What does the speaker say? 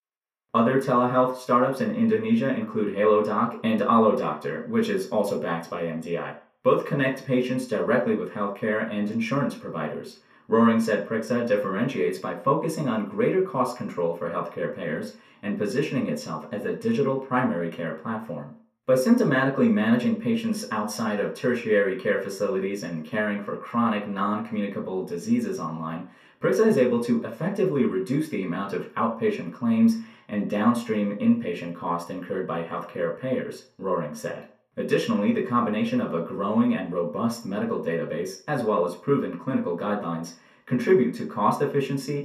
other telehealth startups in indonesia include halodoc and Allo Doctor, which is also backed by mdi both connect patients directly with healthcare and insurance providers roaring said prixa differentiates by focusing on greater cost control for healthcare payers and positioning itself as a digital primary care platform by symptomatically managing patients outside of tertiary care facilities and caring for chronic, non-communicable diseases online, PRIXA is able to effectively reduce the amount of outpatient claims and downstream inpatient costs incurred by healthcare payers, Roaring said. Additionally, the combination of a growing and robust medical database, as well as proven clinical guidelines, contribute to cost efficiency